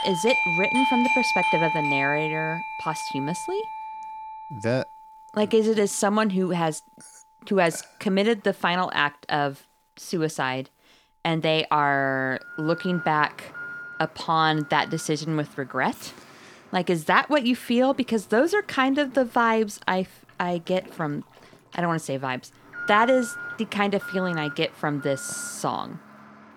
is it written from the perspective of the narrator posthumously that like is it as someone who has who has committed the final act of suicide and they are looking back upon that decision with regret like is that what you feel because those are kind of the vibes i I get from I don't want to say vibes. That is the kind of feeling I get from this song.